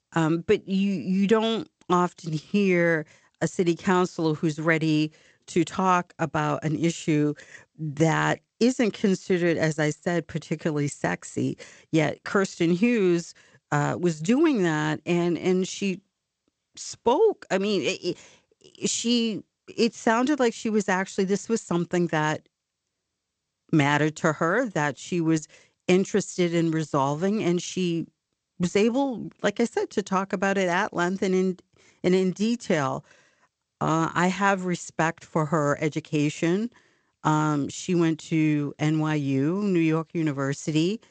but you you don't often hear a city council who's ready to talk about an issue. That isn't considered, as I said, particularly sexy. yet Kirsten Hughes uh, was doing that. And, and she spoke. I mean, it, it, she it sounded like she was actually this was something that mattered to her that she was interested in resolving. And she was able, like I said, to talk about it at length and in and in detail. Uh, I have respect for her education. Um, she went to NYU New York University